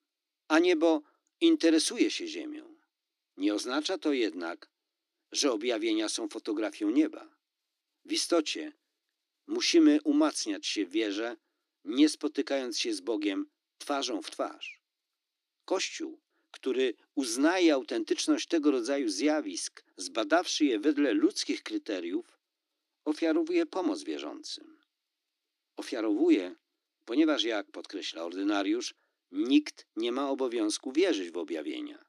a niebo interesuje się ziemią? Nie oznacza to jednak że objawienia są fotografią nieba. W istocie musimy umacniać się w wierze, nie spotykając się z Bogiem twarzą w twarz. Kościół, który uznaje autentyczność tego rodzaju zjawisk, zbadawszy je wedle ludzkich kryteriów, ofiarowuje pomoc wierzącym. Ofiarowuje, ponieważ, jak podkreśla ordynariusz, nikt nie ma obowiązku wierzyć w objawienia.